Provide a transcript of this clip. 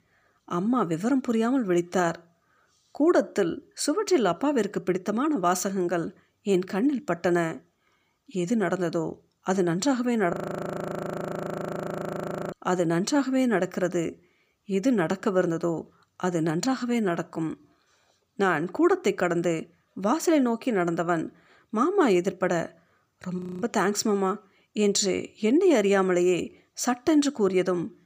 அம்மா விவரம் புரியாமல் விழித்தார் கூடத்தில் சுவற்றில் அப்பாவிற்கு பிடித்தமான வாசகங்கள் என் கண்ணில் பட்டன எது நடந்ததோ அது நன்றாகவே நடந்தது அது நன்றாகவே நடக்கிறது எது நடக்க நடக்கவிருந்ததோ அது நன்றாகவே நடக்கும் நான் கூடத்தை கடந்து வாசலை நோக்கி நடந்தவன் மாமா எதிர்பட ரொம்ப ரொம்ப தேங்க்ஸ் மாமா என்று என்னை அறியாமலேயே சட்டென்று கூறியதும்